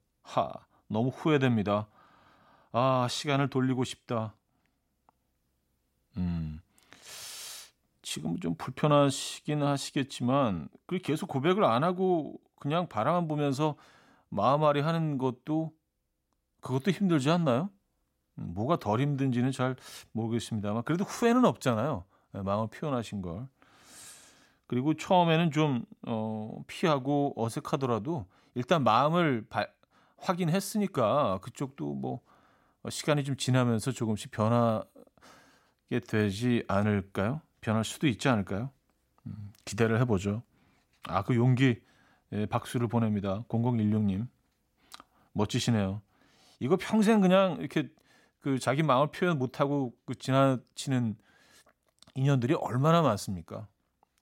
하, 너무 후회됩니다. 아, 시간을 돌리고 싶다. 지금 좀 불편하시기는 하시겠지만, 그리고 계속 고백을 안 하고 그냥 바람만 보면서 마음 아이 하는 것도 그것도 힘들지 않나요? 뭐가 더 힘든지는 잘 모르겠습니다만 그래도 후회는 없잖아요 마음을 표현하신 걸 그리고 처음에는 좀 어, 피하고 어색하더라도 일단 마음을 바, 확인했으니까 그쪽도 뭐 시간이 좀 지나면서 조금씩 변화게 되지 않을까요? 변할 수도 있지 않을까요? 음, 기대를 해보죠. 아그 용기, 예, 박수를 보냅니다. 0016님 멋지시네요. 이거 평생 그냥 이렇게 그 자기 마음을 표현 못하고 그 지나치는 인연들이 얼마나 많습니까?